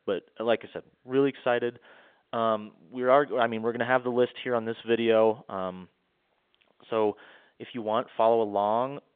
But like I said, really excited. Um, we are. I mean, we're gonna have the list here on this video. Um, so, if you want, follow along.